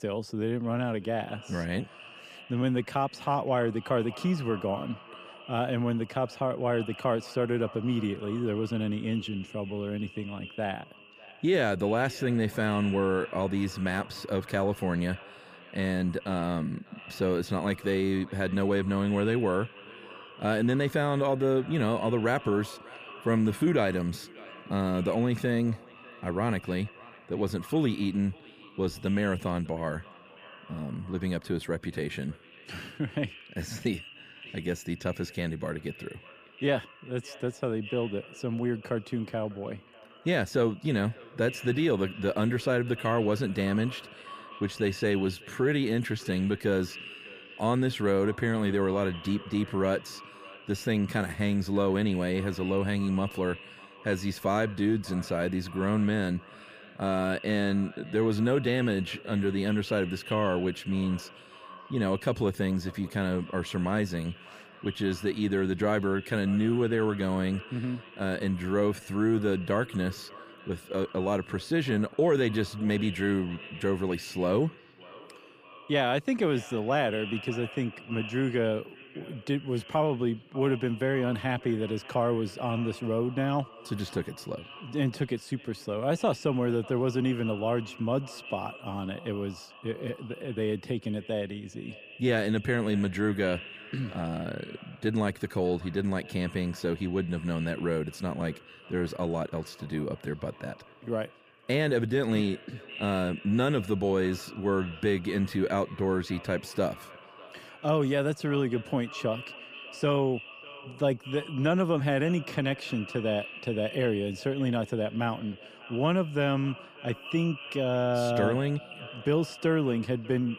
so they didn't run out of gas. Right. Then when the cops hotwired the car, the keys were gone. Uh, and when the cops hotwired the car, it started up immediately. There wasn't any engine trouble or anything like that. Yeah. The last thing they found were all these maps of California. And um, so it's not like they had no way of knowing where they were, uh, and then they found all the you know all the wrappers from the food items. Uh, the only thing, ironically, that wasn't fully eaten was the marathon bar, um, living up to its reputation. right as the, I guess the toughest candy bar to get through. Yeah, that's that's how they build it. Some weird cartoon cowboy. Yeah, so you know that's the deal. The the underside of the car wasn't damaged which they say was pretty interesting because on this road apparently there were a lot of deep deep ruts this thing kind of hangs low anyway it has a low hanging muffler has these five dudes inside these grown men uh, and there was no damage under the underside of this car which means you know a couple of things if you kind of are surmising which is that either the driver kind of knew where they were going mm-hmm. uh, and drove through the darkness with a, a lot of precision or they just maybe drew drove really slow yeah i think it was the latter because i think madruga did, was probably would have been very unhappy that his car was on this road now so just took it slow and took it super slow i saw somewhere that there wasn't even a large mud spot on it it was it, it, they had taken it that easy yeah and apparently madruga uh, didn't like the cold he didn't like camping so he wouldn't have known that road it's not like there's a lot else to do up there but that right and evidently uh, none of the boys were big into outdoorsy type stuff oh yeah that's a really good point chuck so like the, none of them had any connection to that to that area and certainly not to that mountain one of them i think uh, sterling bill sterling had been